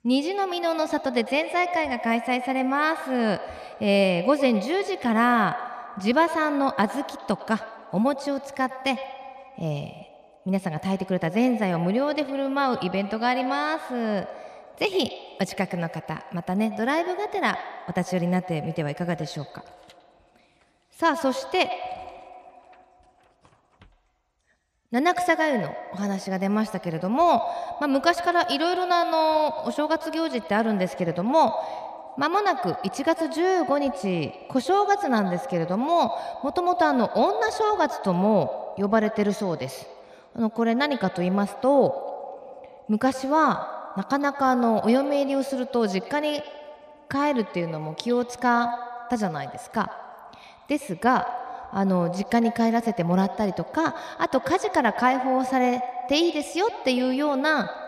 一、えー、日明日虹の実の里で全財会が開催されます、えー、午前十時から地場さんの小豆とかお餅を使って、えー、皆さんが炊いてくれた全財を無料で振る舞うイベントがありますぜひお近くの方またねドライブがてらお立ち寄りになってみてはいかがでしょうかさあそして七草がゆのお話が出ましたけれども、まあ、昔からいろいろなあのお正月行事ってあるんですけれどもまもなく1月15日小正月なんですけれどももともと女正月とも呼ばれてるそうです。あのこれ何かとと言いますと昔はなかなかあのお嫁入りをすると実家に帰るっていうのも気を使ったじゃないですか。ですがあの実家に帰らせてもらったりとかあと家事から解放されていいですよっていうような